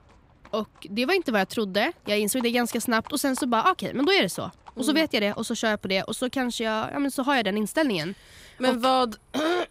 Och Det var inte vad jag trodde. Jag insåg det ganska snabbt och sen så bara okej, okay, men då är det så. Mm. Och så vet jag det och så kör jag på det och så kanske jag ja men så har jag den inställningen. Men och, vad,